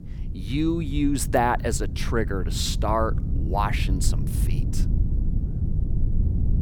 you use that as a trigger to start washing some feet.